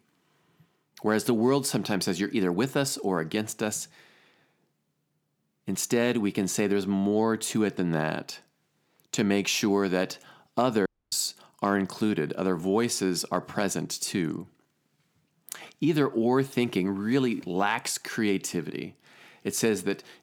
Whereas the world sometimes says you're either with us or against us, instead, we can say there's more to it than that to make sure that others are included, other voices are present too. Either or thinking really lacks creativity. It says that